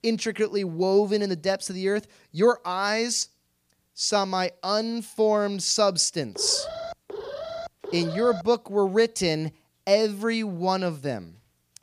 intricately woven in the depths of the earth. Your eyes saw my unformed substance. In your book were written every one of them,